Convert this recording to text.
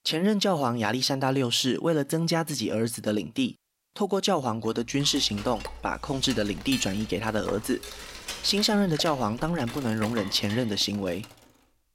前任教皇亚历山大六世为了增加自己儿子的领地，透过教皇国的军事行动把控制的领地转移给他的儿子。新上任的教皇当然不能容忍前任的行为，